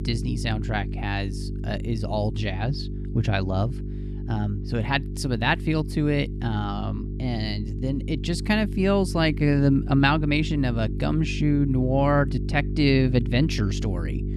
disney soundtrack has uh, is all jazz which i love um, so it had some of that feel to it um, and then it just kind of feels like the amalgamation of a gumshoe noir detective adventure story